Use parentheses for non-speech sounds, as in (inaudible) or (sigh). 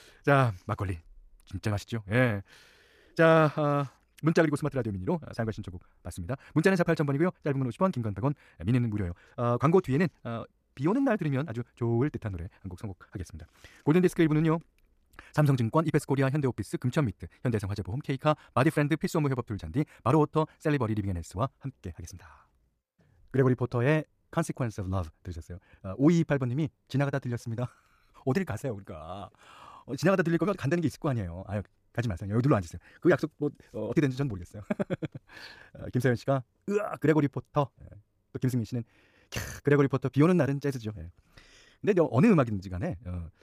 자 막걸리 진짜 맛있죠 예자아 문자 그리고 스마트 라디오 미니로 아, 사용하신는 종목 봤습니다 문자는 48000번이고요 짧은 건 50원 긴건 100원 아, 미니는 무료예요 어 아, 광고 뒤에는 아, 비 오는 날 들으면 아주 좋을 듯한 노래 한곡 선곡 하겠습니다 고든디스크 1부는요. 삼성증권, 이페스 코리아, 현대오피스, 금천미트, 현대생화재보험, 케이카, 바디프렌드, 필수 업무 협업 둘 잔디, 바로 오토, 셀리버리, 리빙&헬스와 앤 함께 하겠습니다. 그레고리 포터의 Consequence of Love 들으셨어요. 528번님이 지나가다 들렸습니다. 어딜 가세요, 그러니까. 지나가다 들릴 거면 어디 간다는 게 있을 거 아니에요. 아유. 가지 마세요. 여기 눌러 앉으세요. 그 약속, 뭐, 어, 어떻게 되는지 전 모르겠어요. (laughs) 어, 김세현 씨가, 으악 그레고리 포터. 예. 또 김승민 씨는, 캬, 그레고리 포터, 비 오는 날은 재즈죠. 예. 근데, 어느 음악인지 간에, 어,